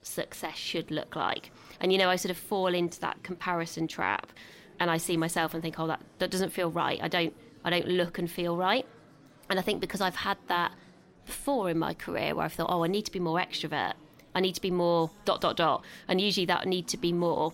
success should look like and you know i sort of fall into that comparison trap and i see myself and think oh that, that doesn't feel right i don't i don't look and feel right and i think because i've had that before in my career where I've thought oh I need to be more extrovert I need to be more dot dot dot and usually that need to be more